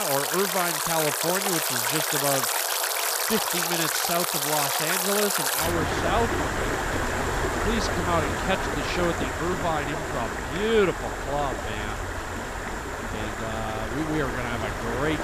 or Irvine, California, which is just about 50 minutes south of Los Angeles, an hour south. So please come out and catch the show at the Irvine Improv. Beautiful club, man. And uh, we, we are going to have a great